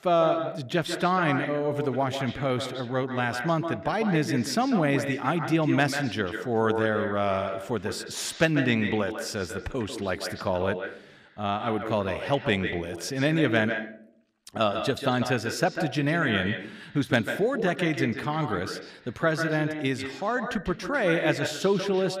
Jeff Stein, over the Washington Post, wrote last month that Biden is, in some ways, the ideal messenger for their uh, for this spending blitz, as the Post likes to call it. Uh, I would call it a helping blitz. In any event, uh, Jeff Stein says a septuagenarian who spent four decades in Congress, the president is hard to portray as a